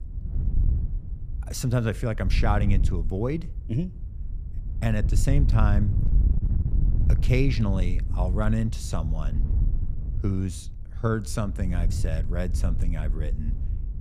sometimes I feel like I'm shouting into a void mm-hmm. and at the same time, occasionally I'll run into someone who's heard something I've said, read something I've written